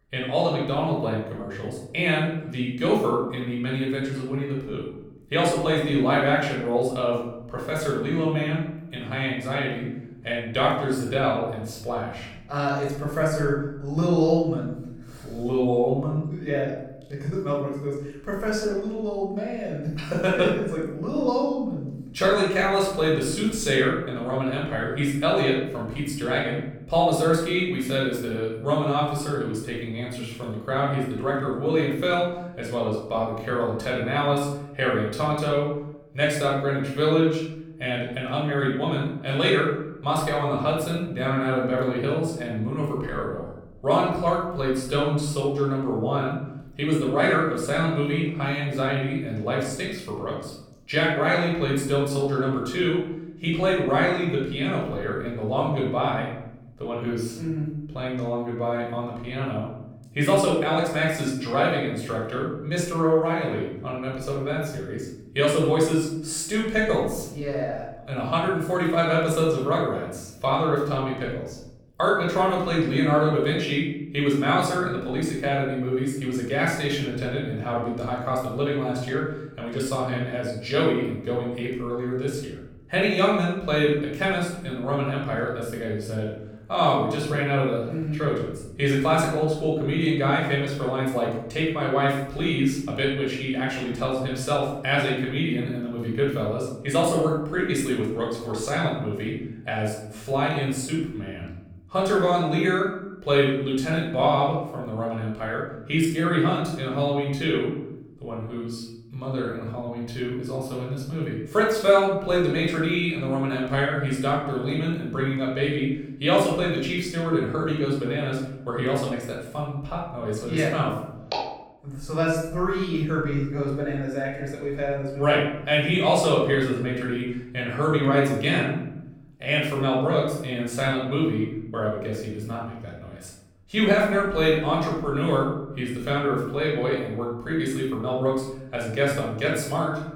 in all the McDonaldland commercials and the Gopher in the many adventures of Winnie the Pooh. He also plays the live-action roles of Professor Lilo Man in High Anxiety and Dr. Zedel in Splash. Uh, it's Professor Lil' Olman. Lil' Olman? Yeah. Because Mel Brooks goes, Professor Little Old Man. it's like, Little Old Man. Charlie Callis played the soothsayer in the Roman Empire. He's Elliot from Pete's Dragon. Paul Mazursky, we said, is the Roman officer who was taking answers from the crowd. He's the director of Willie and Phil, as well as Bob and Carol and Ted and Alice, Harry and Tonto, Next Stop Greenwich Village, and An Unmarried Woman, and later Moscow on the Hudson, Down and Out in Beverly Hills, and Moon Over Parador. Ron Clark played Stoned Soldier number no. 1. He was the writer of Silent Movie, High Anxiety and Life Stinks for Brooks. Jack Riley played Stone Soldier Number no. 2. He played Riley the piano player in The Long Goodbye, the one who's mm-hmm. playing The Long Goodbye on the piano. He's also Alex Max's driving instructor, Mr. O'Reilly, on an episode of that series. He also voices Stew Pickles. Yeah. In 145 episodes of Rugrats, Father of Tommy Pickles. Art Matrano played Leonardo Da Vinci. He was Mauser in the Police Academy movies. He was a gas station attendant in How to Beat the High Cost of Living last year. And we just saw him as Joey in Going Ape earlier this year. Henny Youngman played a chemist in the Roman Empire. That's the guy who said, Oh, we just ran out of the mm-hmm. Trojans. He's a classic old school comedian guy, famous for lines like, Take my wife, please, a bit which he actually tells himself as a comedian in the movie Goodfellas. He's also worked previously with Brooks for Silent Movie as Fly in Soup Man. Hunter Von Lear played lieutenant bob from the roman empire he's gary hunt in halloween 2 the one whose mother in halloween 2 is also in this movie fritz feld played the maitre d in the roman empire he's dr lehman in bringing up baby he also played the chief steward in herbie goes bananas where he also makes that fun pop noise with yeah. his mouth so that's three herbie goes bananas actors that we've had in this movie right and he also appears as a maitre d in herbie rides again and for Mel Brooks in *Silent Movie*, where I would guess he does not make that noise. Hugh Hefner played entrepreneur. He's the founder of Playboy and worked previously for Mel Brooks as a guest on *Get Smart*.